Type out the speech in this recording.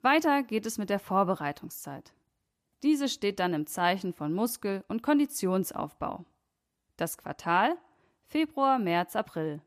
Weiter geht es mit der Vorbereitungszeit. Diese steht dann im Zeichen von Muskel- und Konditionsaufbau. Das Quartal, Februar, März, April.